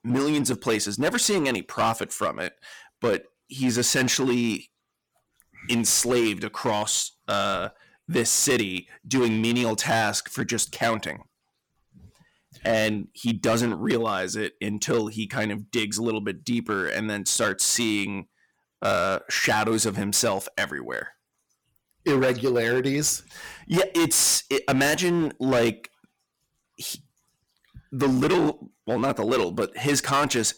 millions of places, never seeing any profit from it, but he's essentially enslaved across uh this city doing menial task for just counting and he doesn't realize it until he kind of digs a little bit deeper and then starts seeing uh shadows of himself everywhere irregularities yeah it's it, imagine like he, the little well not the little but his conscious